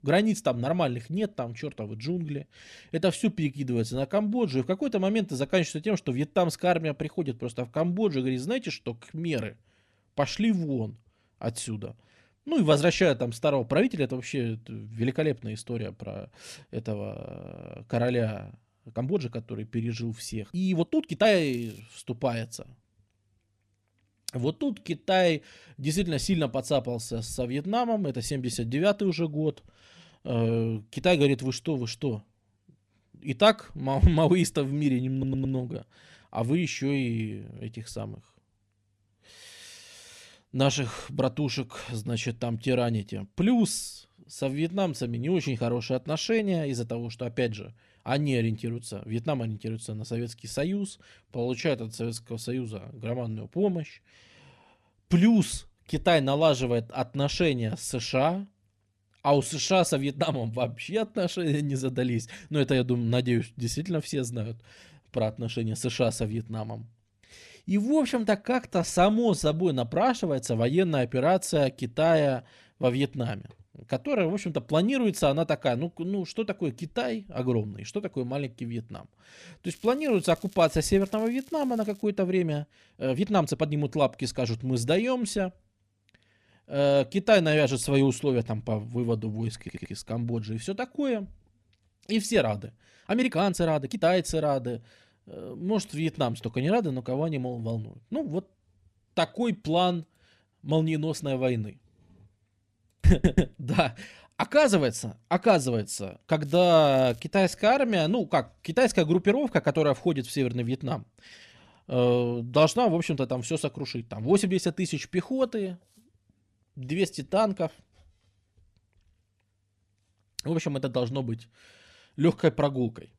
границ там нормальных нет, там чертовы джунгли. Это все перекидывается на Камбоджу. И в какой-то момент это заканчивается тем, что вьетнамская армия приходит просто в Камбоджу и говорит, знаете что, кхмеры пошли вон отсюда. Ну и возвращая там старого правителя, это вообще великолепная история про этого короля камбоджи который пережил всех и вот тут китай вступается вот тут китай действительно сильно подцапался со вьетнамом это 79 уже год китай говорит вы что вы что и так малоистов в мире немного а вы еще и этих самых наших братушек значит там тираните плюс со вьетнамцами не очень хорошие отношения из-за того что опять же они ориентируются, Вьетнам ориентируется на Советский Союз, получает от Советского Союза громадную помощь. Плюс Китай налаживает отношения с США, а у США со Вьетнамом вообще отношения не задались. Но это, я думаю, надеюсь, действительно все знают про отношения США со Вьетнамом. И, в общем-то, как-то само собой напрашивается военная операция Китая во Вьетнаме которая, в общем-то, планируется, она такая, ну, ну что такое Китай огромный, что такое маленький Вьетнам. То есть планируется оккупация Северного Вьетнама на какое-то время, вьетнамцы поднимут лапки и скажут, мы сдаемся, Китай навяжет свои условия там, по выводу войск из Камбоджи и все такое, и все рады. Американцы рады, китайцы рады, может, Вьетнам столько не рады, но кого они, мол, волнуют. Ну, вот такой план молниеносной войны да. Оказывается, оказывается, когда китайская армия, ну как, китайская группировка, которая входит в Северный Вьетнам, должна, в общем-то, там все сокрушить. Там 80 тысяч пехоты, 200 танков. В общем, это должно быть легкой прогулкой.